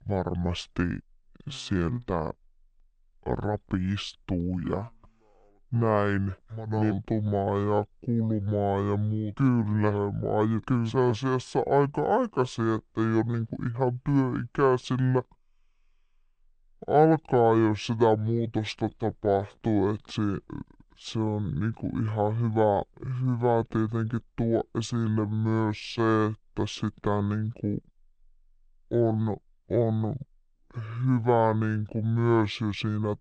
varmasti sieltä rapistuu ja kyllä, näin niin, ja kulumaan ja muuta. Kyllä se asiassa aika aikaisin, että ei ole niinku ihan työikäisillä alkaa, jos sitä muutosta tapahtuu. Et se, se on niinku ihan hyvä, hyvä tietenkin tuo esille myös se, että sitä niinku on, on hyvä niin kuin myös jo siinä